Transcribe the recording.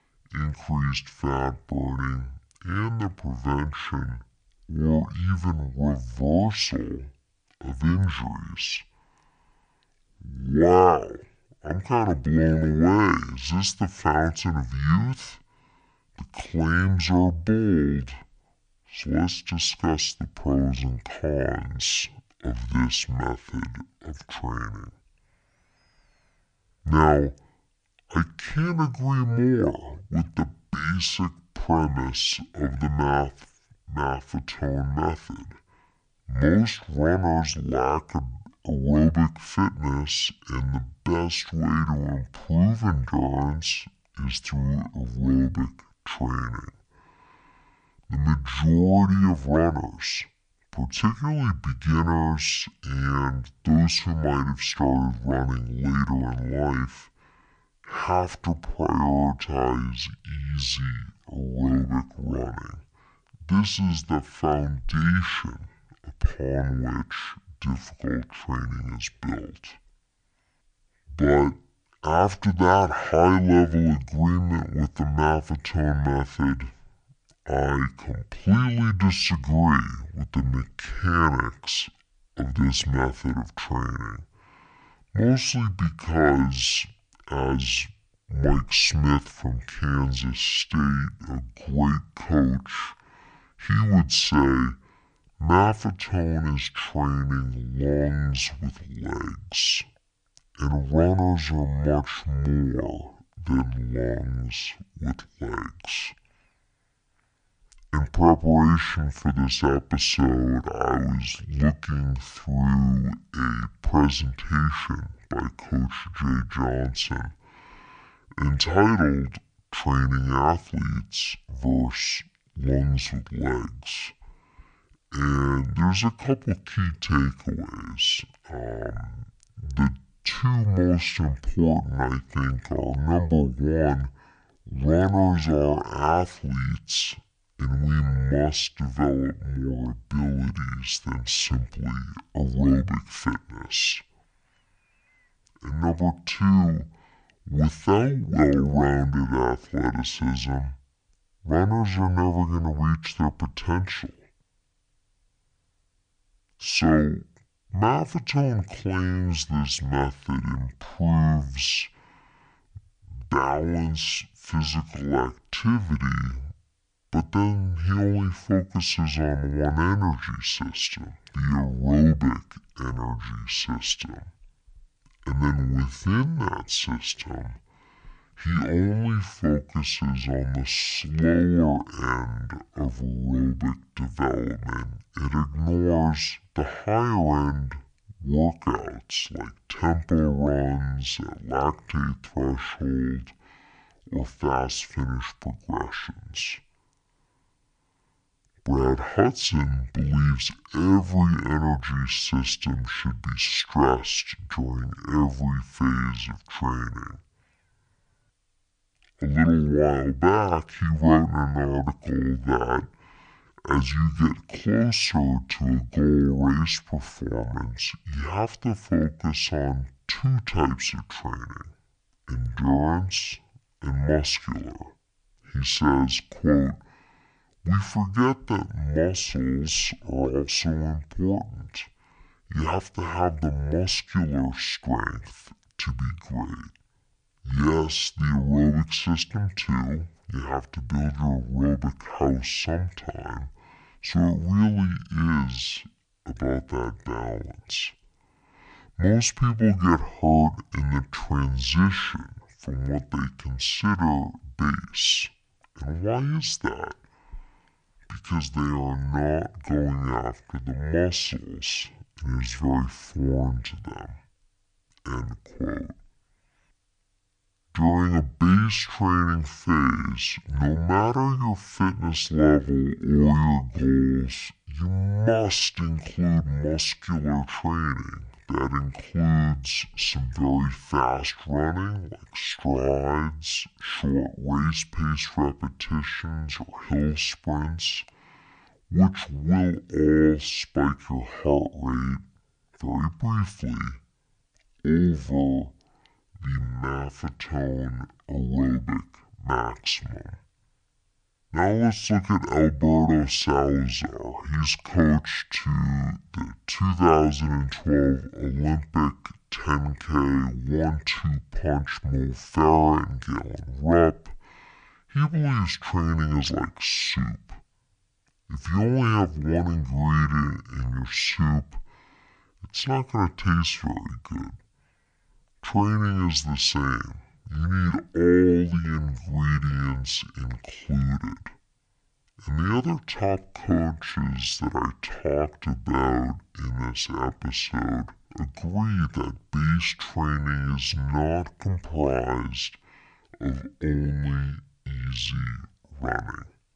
increased fat burning, and the prevention or even reversal of injuries. Wow, I'm kind of blown away. Is this the fountain of youth? The claims are bold. So let's discuss the pros and cons of this method of training. Now, I can't agree more with the basic premise of the Mathetone method. Most runners lack aerobic fitness, and the best way to improve endurance is through aerobic training. The majority of runners, particularly beginners and those who might have started running later in life, have to prioritize easy aerobic running. This is the foundation upon which difficult training is built. But after that high level agreement with the maphitone method i completely disagree with the mechanics of this method of training mostly because as mike smith from kansas state a great coach he would say Maffetone is training lungs with legs and runners are much more than lungs with legs in preparation for this episode i was looking through a presentation by coach jay johnson entitled training athletes versus lungs with legs and there's a couple key takeaways. Um, the two most important, I think, are number one, runners are athletes, and we must develop more abilities than simply aerobic fitness. And number two, without well-rounded athleticism, runners are never going to reach their potential. So Maffetone claims this method improves balanced physical activity, but then he only focuses on one energy system, the aerobic energy system, and then within that system. He only focuses on the slower end of aerobic development and ignores the higher end workouts like tempo runs at lactate threshold or fast finish progressions. Brad Hudson believes every energy system should be stressed during every phase of training. A little while back, he wrote in an article that as you get closer to a goal race performance, you have to focus on two types of training, endurance and muscular. He says, quote, We forget that muscles are also important. You have to have the muscular strength to be great. Yes, the aerobic system, too. You have to build your aerobic house sometime. So it really is about that balance. Most people get hurt in the transition from what they consider base. And why is that? Because they are not going after the muscles and it is very foreign to them. End quote. During a base training phase, no matter your fitness level or your goals, you must include muscular training. That includes some very fast running like strides, short race pace repetitions, or hill sprints, which will all spike your heart rate very briefly over the mafetone aerobic maximum. Now let's look at Alberto Salazar. He's coached to the 2012 Olympic 10K one two punch Mo Farah and Galen Rupp. He believes training is like soup. If you only have one ingredient in your soup, it's not going to taste very good. Training is the same. You need all the ingredients included. And the other top coaches that I talked about in this episode agree that base training is not comprised of only easy running.